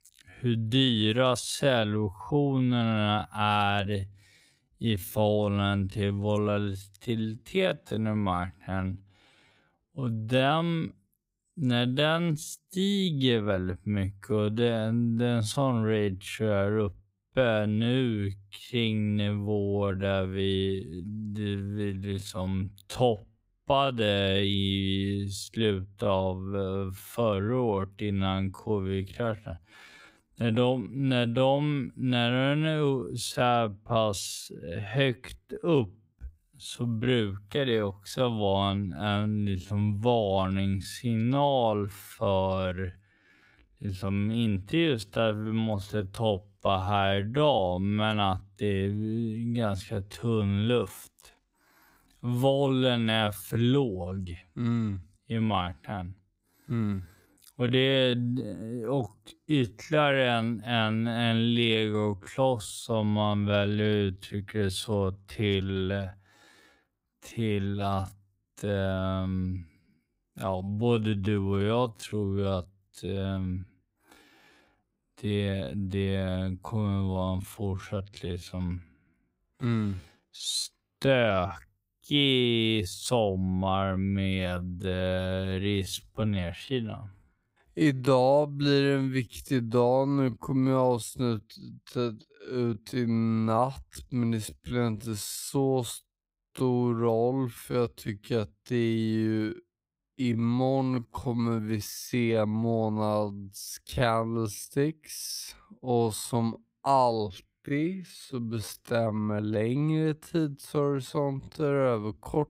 hur dyra säljoptionerna är i förhållande till volatiliteten i marknaden. Och den, när den stiger väldigt mycket, och den sån ratio är uppe nu kring nivåer där vi det är liksom top- i slutet av förra året innan covid-kraschen. När de, när de när är här pass högt upp, så brukar det också vara en, en liksom varningssignal för, liksom inte just att vi måste toppa här idag, men att det är ganska tunn luft. Vollen är för låg mm. i marknaden. Mm. Och det är, och ytterligare en, en, en legokloss, om man väl uttrycker så, till, till att um, ja, både du och jag tror ju att um, det, det kommer att vara en fortsatt liksom, Mm. i sommar med ris på nersidan. Idag blir en viktig dag. Nu kommer avsnittet ut i natt, men det spelar inte så stor roll för jag tycker att det är ju... Imorgon kommer vi se månads-candlesticks och som alltid så bestämmer längre tidshorisonter över